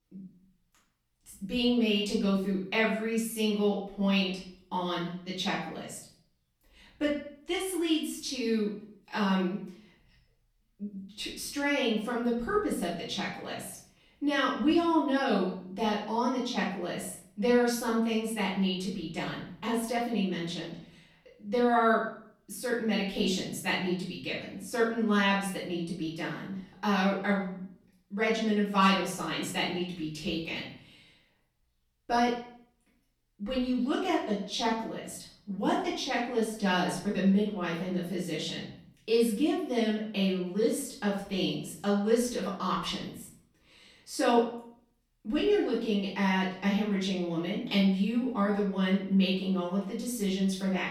being made to go through every single point on the checklist. But this leads to, um, T- straying from the purpose of the checklist. Now, we all know that on the checklist, there are some things that need to be done. As Stephanie mentioned, there are certain medications that need to be given, certain labs that need to be done, a, a regimen of vital signs that need to be taken. But when you look at the checklist, what the checklist does for the midwife and the physician. Is give them a list of things, a list of options. So when you're looking at a hemorrhaging woman and you are the one making all of the decisions for